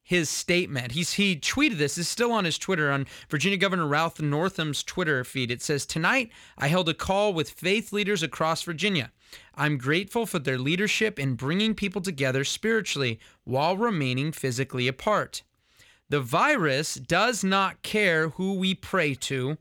his statement. He's, he tweeted this, it's still on his Twitter, on Virginia Governor Ralph Northam's Twitter feed. It says, Tonight, I held a call with faith leaders across Virginia. I'm grateful for their leadership in bringing people together spiritually while remaining physically apart. The virus does not care who we pray to